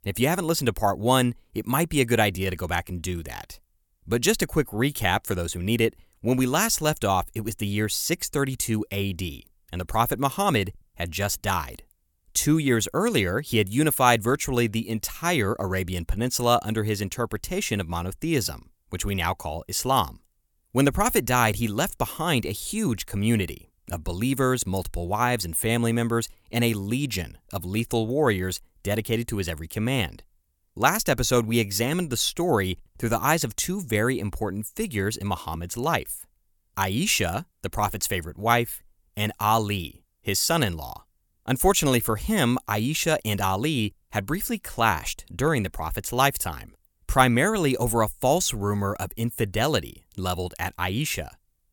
If you haven't listened to part one, it might be a good idea to go back and do that. But just a quick recap for those who need it when we last left off, it was the year 632 AD. And the Prophet Muhammad had just died. Two years earlier, he had unified virtually the entire Arabian Peninsula under his interpretation of monotheism, which we now call Islam. When the Prophet died, he left behind a huge community of believers, multiple wives and family members, and a legion of lethal warriors dedicated to his every command. Last episode, we examined the story through the eyes of two very important figures in Muhammad's life Aisha, the Prophet's favorite wife. And Ali, his son in law. Unfortunately for him, Aisha and Ali had briefly clashed during the Prophet's lifetime, primarily over a false rumor of infidelity leveled at Aisha.